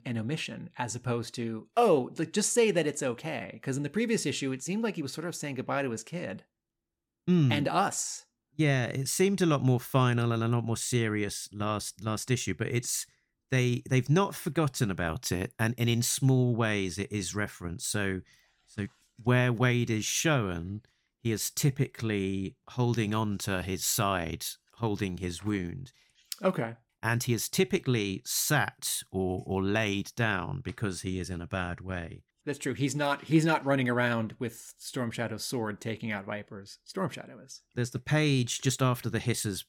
an omission as opposed to oh like just say that it's okay because in the previous issue it seemed like he was sort of saying goodbye to his kid mm. and us yeah it seemed a lot more final and a lot more serious last last issue but it's they they've not forgotten about it and and in small ways it is referenced so so where wade is shown he is typically holding on to his side, holding his wound. Okay. And he is typically sat or or laid down because he is in a bad way. That's true. He's not he's not running around with Storm Shadow's sword taking out Vipers. Storm Shadow is. There's the page just after the hiss has